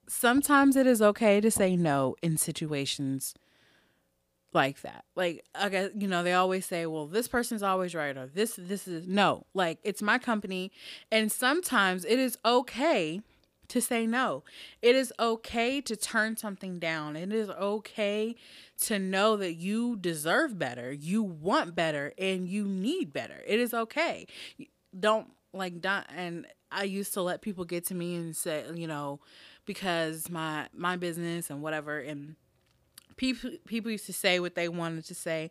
sometimes it is okay to say no in situations like that like i guess you know they always say well this person's always right or this this is no like it's my company and sometimes it is okay to say no it is okay to turn something down it is okay to know that you deserve better you want better and you need better it is okay don't like not, and I used to let people get to me and say you know because my my business and whatever and people people used to say what they wanted to say